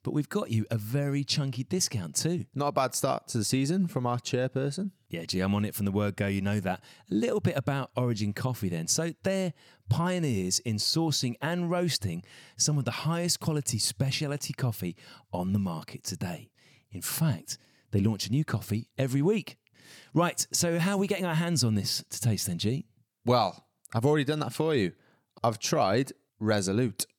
but we've got you a very chunky discount too. Not a bad start to the season from our chairperson. Yeah, gee, I'm on it from the word go, you know that. A little bit about Origin Coffee then. So they're pioneers in sourcing and roasting some of the highest quality specialty coffee on the market today. In fact, they launch a new coffee every week. Right, so how are we getting our hands on this to taste then, G? Well, I've already done that for you. I've tried Resolute.